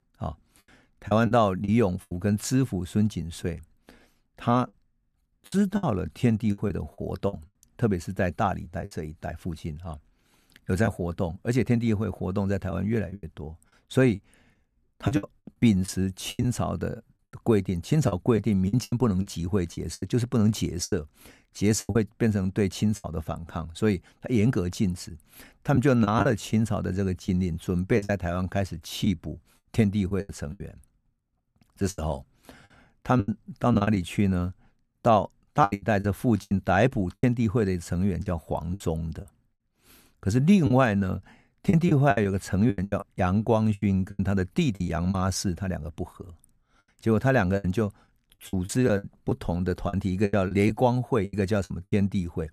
，啊，台湾到李永福跟知府孙景瑞，他知道了天地会的活动，特别是在大理在这一带附近哈、啊，有在活动，而且天地会活动在台湾越来越多，所以他就秉持清朝的。规定清朝规定民间不能集会结社，就是不能结社，结社会变成对清朝的反抗，所以他严格禁止。他们就拿了清朝的这个禁令，准备在台湾开始弃捕天地会的成员。这时候，他们到哪里去呢？到大理带这附近逮捕天地会的成员，叫黄忠的。可是另外呢，天地会有个成员叫杨光勋，跟他的弟弟杨妈是，他两个不合。结果他两个人就组织了不同的团体，一个叫雷光会，一个叫什么天地会